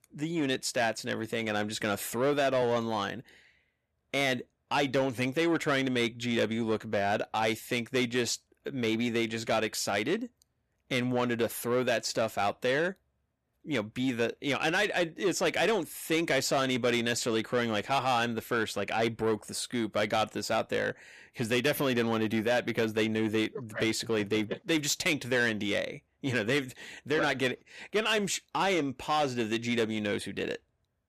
the unit stats and everything, and I'm just gonna throw that all online. And I don't think they were trying to make GW look bad. I think they just Maybe they just got excited and wanted to throw that stuff out there, you know, be the, you know, and I, I, it's like, I don't think I saw anybody necessarily crowing, like, haha, I'm the first, like, I broke the scoop, I got this out there, because they definitely didn't want to do that because they knew they right. basically, they, they've just tanked their NDA, you know, they've, they're right. not getting, again, I'm, I am positive that GW knows who did it.